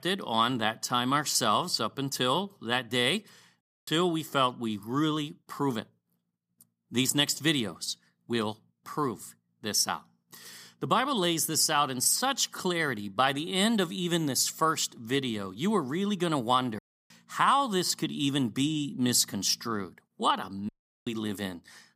it on that time ourselves up until that day until we felt we really prove it. These next videos will prove this out the bible lays this out in such clarity by the end of even this first video you are really going to wonder how this could even be misconstrued what a mess we live in